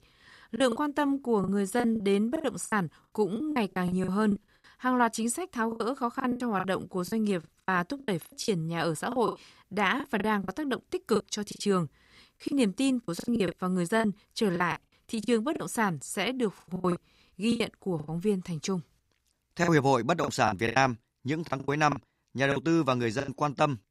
Lượng quan tâm của người dân đến bất động sản cũng ngày càng nhiều hơn. Hàng loạt chính sách tháo gỡ khó khăn cho hoạt động của doanh nghiệp và thúc đẩy phát triển nhà ở xã hội đã và đang có tác động tích cực cho thị trường. Khi niềm tin của doanh nghiệp và người dân trở lại, thị trường bất động sản sẽ được phục hồi, ghi nhận của phóng viên Thành Trung. Theo Hiệp hội Bất động sản Việt Nam, những tháng cuối năm, nhà đầu tư và người dân quan tâm